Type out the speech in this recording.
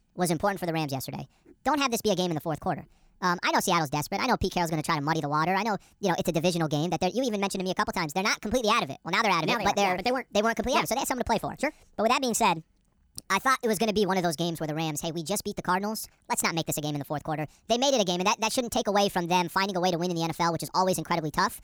was important for the Rams yesterday don't have this be a game in the fourth quarter. Um, I know Seattle's desperate. I know Pete Carroll's going to try to muddy the water. I know, you know, it's a divisional game that they You even mentioned to me a couple times they're not completely out of it. Well, now they're out of now it, they but are. they're. Yeah, but they weren't. They weren't completely yeah. out. of it. So they had someone to play for. Sure. But with that being said, I thought it was going to be one of those games where the Rams. Hey, we just beat the Cardinals. Let's not make this a game in the fourth quarter. They made it a game, and that that shouldn't take away from them finding a way to win in the NFL, which is always incredibly tough.